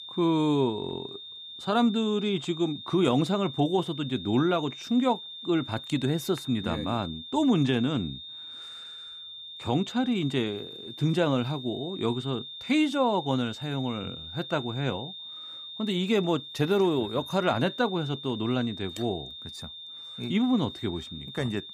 그, 사람들이 지금 그 영상을 보고서도 이제 놀라고 충격을 받기도 했었습니다만 또 문제는 경찰이 이제 등장을 하고 여기서 테이저건을 사용을 했다고 해요. 그런데 이게 뭐 제대로 역할을 안 했다고 해서 또 논란이 되고. 그렇죠. 이 부분은 어떻게 보십니까? 그러니까